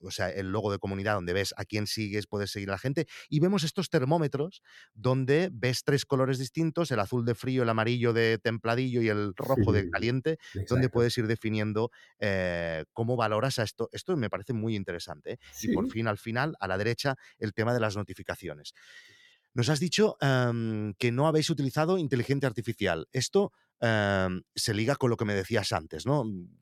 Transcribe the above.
o sea el logo de comunidad donde ves a quién sigues puedes seguir a la gente y vemos estos termómetros donde ves tres colores distintos el azul de frío el amarillo de templadillo y el rojo sí. de caliente Exacto. donde puedes ir definiendo eh, cómo valoras a esto esto me parece muy interesante ¿eh? ¿Sí? y por fin al final a la derecha el tema de las notificaciones nos has dicho um, que no habéis utilizado inteligencia artificial. Esto um, se liga con lo que me decías antes, ¿no?